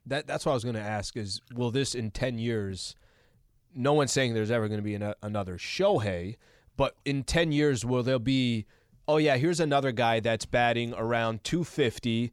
That, that's what I was going to ask: Is will this in ten years? No one's saying there's ever going to be an, another Shohei, but in ten years, will there be? Oh yeah, here's another guy that's batting around 250